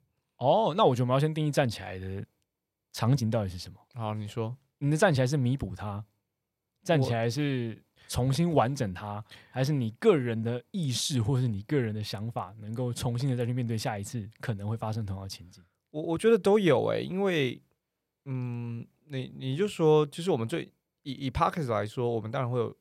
，那我觉得我们要先定义站起来的场景到底是什么？好，你说，你的站起来是弥补他站起来是。重新完整它，还是你个人的意识，或是你个人的想法，能够重新的再去面对下一次可能会发生同样的情景？我我觉得都有诶、欸，因为，嗯，你你就说，就是我们最以以 p o c k e s 来说，我们当然会有